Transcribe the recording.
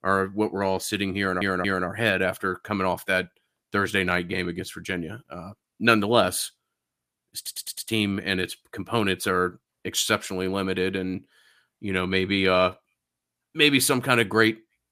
or what we're all sitting here in our head after coming off that thursday night game against virginia uh, nonetheless this team and its components are exceptionally limited and you know maybe uh maybe some kind of great